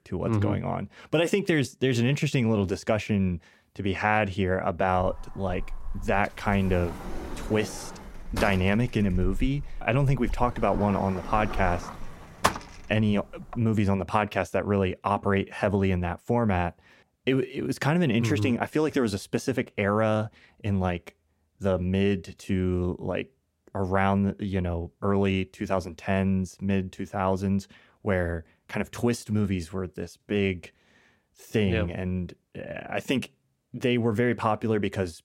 to what's mm-hmm. going on but i think there's there's an interesting little discussion to be had here about like that kind of twist dynamic in a movie i don't think we've talked about one on the podcast any movies on the podcast that really operate heavily in that format it, it was kind of an interesting mm-hmm. i feel like there was a specific era in like the mid to like around you know early 2010s mid 2000s where kind of twist movies were this big thing yep. and i think they were very popular because